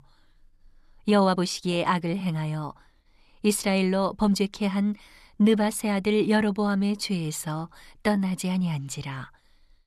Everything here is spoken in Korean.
여호와 보시기에 악을 행하여 이스라엘로 범죄케한 느바세아들 여로보암의 죄에서 떠나지 아니 한지라.